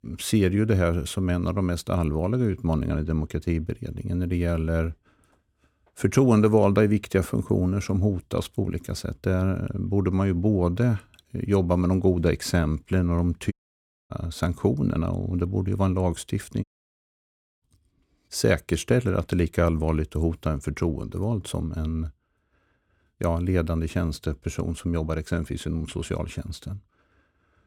ser ju det här som en av de mest allvarliga utmaningarna i demokratiberedningen när det gäller Förtroendevalda i viktiga funktioner som hotas på olika sätt. Där borde man ju både jobba med de goda exemplen och de tydliga sanktionerna. och Det borde ju vara en lagstiftning säkerställer att det är lika allvarligt att hota en förtroendevald som en ja, ledande tjänsteperson som jobbar exempelvis inom socialtjänsten.